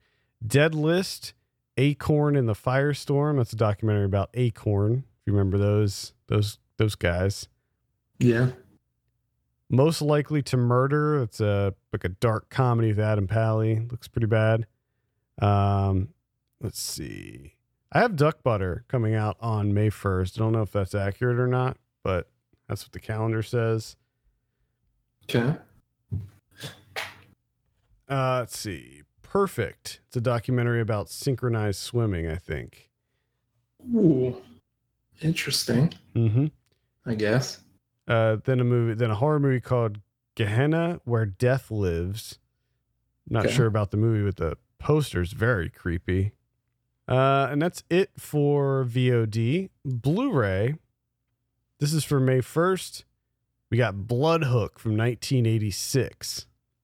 Dead List, Acorn in the Firestorm. That's a documentary about Acorn. If you remember those those those guys, yeah. Most likely to Murder. That's a like a dark comedy with Adam Pally. Looks pretty bad. Um, let's see. I have duck butter coming out on May first. I don't know if that's accurate or not, but that's what the calendar says. Okay. Uh let's see. Perfect. It's a documentary about synchronized swimming, I think. Ooh. Interesting. hmm I guess. Uh then a movie then a horror movie called Gehenna Where Death Lives. Not okay. sure about the movie, but the poster's very creepy. Uh, and that's it for VOD Blu-ray. This is for May first. We got Blood Hook from 1986